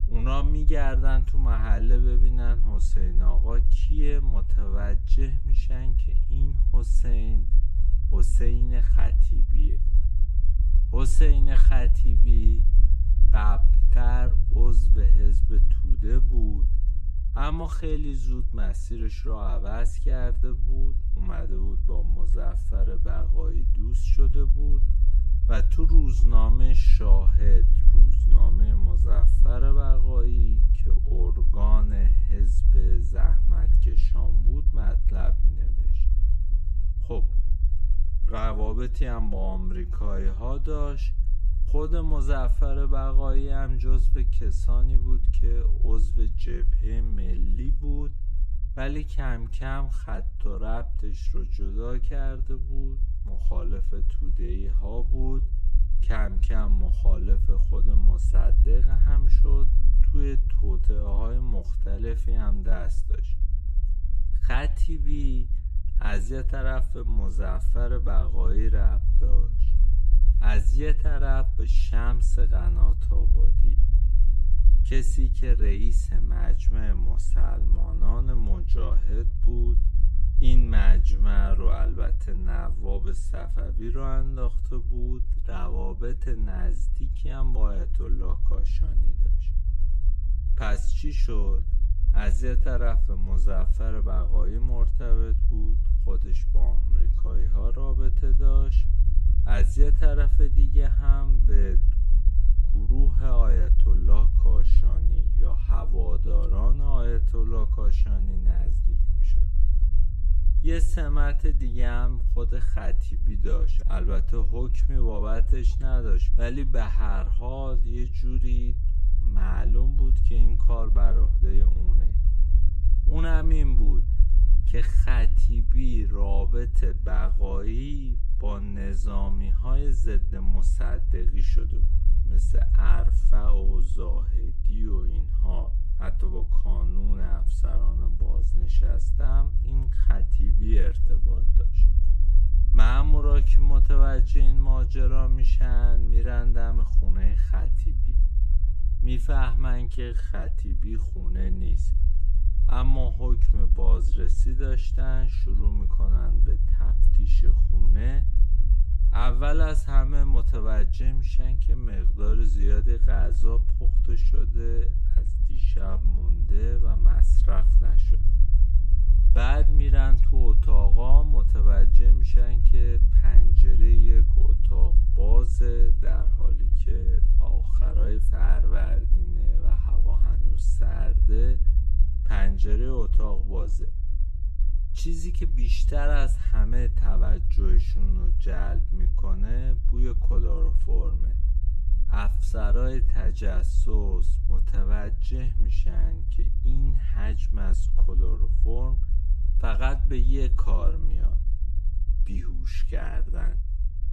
اونا میگردن تو محله ببینن حسین آقا کیه متوجه میشن که این حسین حسین خطیبیه حسین خطیبی قبلتر عضو حزب توده بود اما خیلی زود مسیرش رو عوض کرده بود اومده بود با مزفر بقایی دوست شده بود و تو روزنامه شاهد روزنامه مزفر بقایی که ارگان حزب زحمت کشان بود مطلب می خب روابطی هم با آمریکایی ها داشت خود مزفر بقایی هم جزو کسانی بود که عضو جبهه ملی بود ولی کم کم خط و ربطش رو جدا کرده بود مخالف تودهی ها بود کم کم مخالف خود مصدق هم شد توی توتعه های مختلفی هم دست داشت خطیبی از یه طرف به مزفر بقایی ربط داشت از یه طرف به شمس قنات کسی که رئیس مجمع مسلمانان مجاهد بود این مجمع رو البته نواب صفوی رو انداخته بود روابط نزدیکی هم با آیت الله کاشانی داشت پس چی شد از یه طرف مزفر بقایی مرتبط بود خودش با آمریکایی ها رابطه داشت از یه طرف دیگه هم به گروه آیت الله کاشانی یا هواداران آیت الله کاشانی نزدیک میشد یه سمت دیگه هم خود خطیبی داشت البته حکمی بابتش نداشت ولی به هر حال یه جوری معلوم بود که این کار بر عهده اونه اونم این بود که خطیبی رابط بقایی با نظامی های ضد مصدقی شده بود مثل عرفه و زاهدی و اینها حتی با کانون افسران بازنشستم این خطیبی ارتباط داشت مامورا که متوجه این ماجرا میشن میرن دم خونه خطیبی میفهمن که خطیبی خونه نیست اما حکم بازرسی داشتن شروع میکنن به تفتیش خونه اول از همه متوجه میشن که مقدار زیادی غذا پخته شده از دیشب مونده و مصرف نشده بعد میرن تو اتاقا متوجه میشن که پنجره یک اتاق بازه در حالی که آخرای فروردینه و هوا هنوز سرده پنجره اتاق بازه چیزی که بیشتر از همه توجهشون رو جلب میکنه بوی کلروفرم. افسرهای تجسس متوجه میشن که این حجم از کلروفرم فقط به یه کار میاد بیهوش کردن